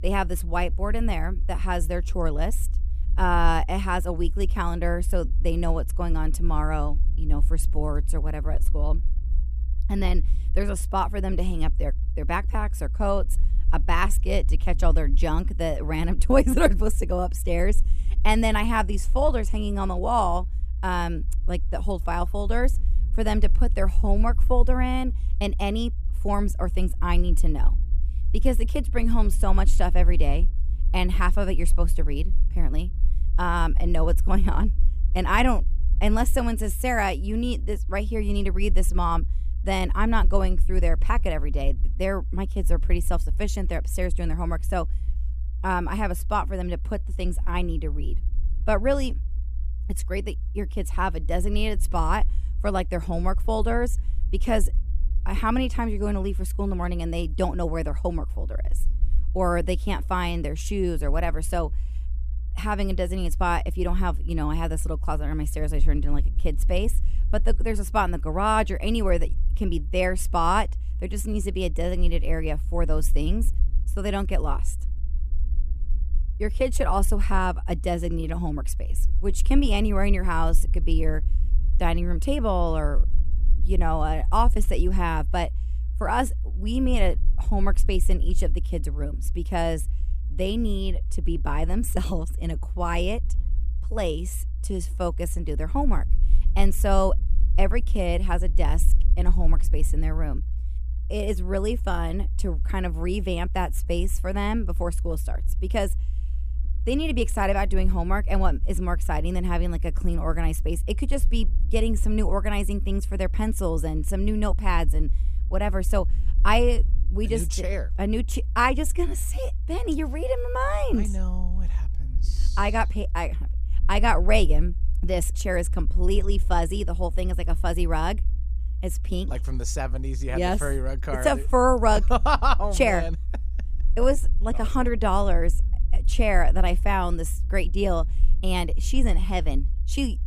have this whiteboard in there that has their chore list. Uh, it has a weekly calendar so they know what's going on tomorrow, you know, for sports or whatever at school. And then there's a spot for them to hang up their, their backpacks or coats, a basket to catch all their junk, the random toys that are supposed to go upstairs. And then I have these folders hanging on the wall, um, like that hold file folders for them to put their homework folder in and any. Forms or things I need to know, because the kids bring home so much stuff every day, and half of it you're supposed to read, apparently, um, and know what's going on. And I don't, unless someone says, Sarah, you need this right here, you need to read this, mom. Then I'm not going through their packet every day. They're my kids are pretty self sufficient. They're upstairs doing their homework, so um, I have a spot for them to put the things I need to read. But really, it's great that your kids have a designated spot for like their homework folders because how many times you're going to leave for school in the morning and they don't know where their homework folder is or they can't find their shoes or whatever. So having a designated spot, if you don't have, you know, I have this little closet on my stairs I turned into like a kid's space, but the, there's a spot in the garage or anywhere that can be their spot. There just needs to be a designated area for those things so they don't get lost. Your kids should also have a designated homework space, which can be anywhere in your house. It could be your dining room table or... You know, an office that you have. But for us, we made a homework space in each of the kids' rooms because they need to be by themselves in a quiet place to focus and do their homework. And so every kid has a desk and a homework space in their room. It is really fun to kind of revamp that space for them before school starts because they need to be excited about doing homework and what is more exciting than having like a clean organized space it could just be getting some new organizing things for their pencils and some new notepads and whatever so i we a just new chair a new chi- i just gonna say benny you're reading my mind i know it happens i got pay- i i got reagan this chair is completely fuzzy the whole thing is like a fuzzy rug it's pink like from the 70s you have yes. a furry rug card. it's a fur rug oh, chair man. it was like a awesome. hundred dollars Chair that I found this great deal, and she's in heaven. She